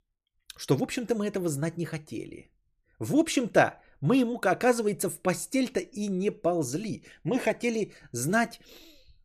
что, в общем-то, мы этого знать не хотели. В общем-то, мы ему, оказывается, в постель-то и не ползли. Мы хотели знать